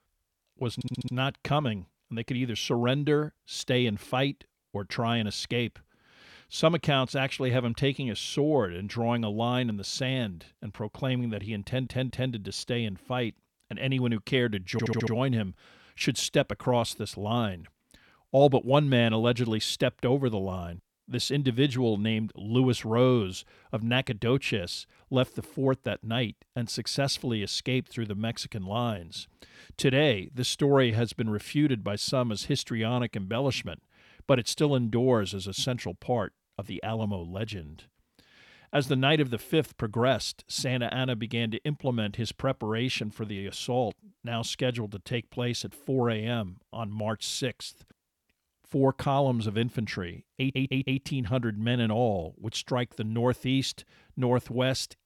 was not coming and they could either surrender stay and fight or try and escape some accounts actually have him taking a sword and drawing a line in the sand and proclaiming that he intended to stay and fight and anyone who cared to join him should step across this line all but one man allegedly stepped over the line this individual named Louis Rose, of Nacogdoches, left the fort that night and successfully escaped through the Mexican lines. Today, the story has been refuted by some as histrionic embellishment, but it still endures as a central part of the Alamo legend. As the night of the fifth progressed, Santa Ana began to implement his preparation for the assault, now scheduled to take place at four a.m. on March sixth. Four columns of infantry, 1,800 men in all, would strike the northeast, northwest,